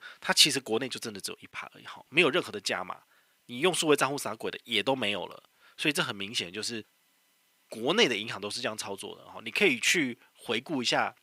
，它其实国内就真的只有一趴而已，哈，没有任何的加码。你用数位账户撒鬼的也都没有了，所以这很明显就是国内的银行都是这样操作的，哈。你可以去回顾一下